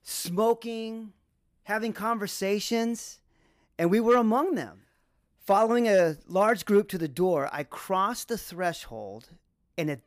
smoking, having conversations, and we were among them. Following a large group to the door, I crossed the threshold, and at